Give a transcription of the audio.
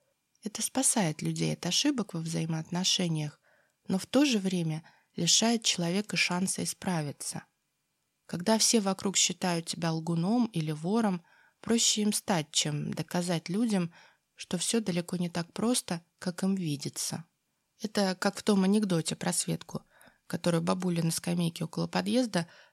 Это спасает людей от ошибок во взаимоотношениях, но в то же время лишает человека шанса исправиться. Когда все вокруг считают тебя лгуном или вором, проще им стать, чем доказать людям, что все далеко не так просто, как им видится. Это как в том анекдоте про Светку которую бабули на скамейке около подъезда